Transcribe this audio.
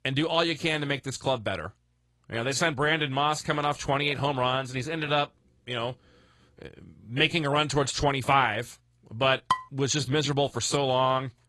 and do all you can to make this club better. You know, they sent Brandon Moss coming off 28 home runs and he's ended up you know making a run towards 25 but was just miserable for so long